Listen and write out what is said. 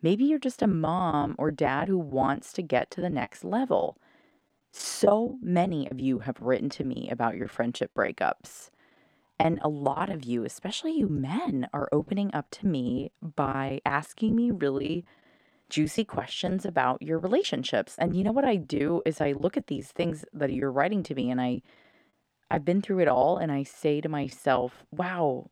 maybe you're just a mom or dad who wants to get to the next level. So many of you have written to me about your friendship breakups. And a lot of you, especially you men, are opening up to me by asking me really juicy questions about your relationships. And you know what I do is I look at these things that you're writing to me and I. I've been through it all, and I say to myself, wow,